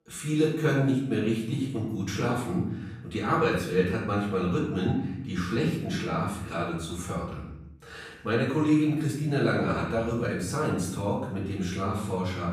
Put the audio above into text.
viele können nicht mehr richtig und gut schlafen, und die Arbeitswelt hat manchmal Rhythmen, die schlechten Schlaf geradezu fördern. Meine Kollegin Christine Langer hat darüber im Science Talk mit dem Schlafforscher